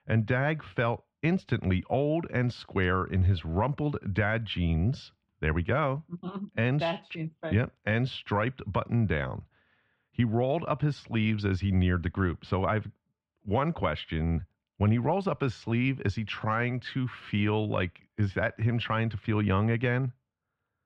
and Dag felt instantly old and square in his rumpled dad jeans. There we go. Mm-hmm. And, right. yeah, and striped button down. He rolled up his sleeves as he neared the group. So I've one question. When he rolls up his sleeve, is he trying to feel like is that him trying to feel young again?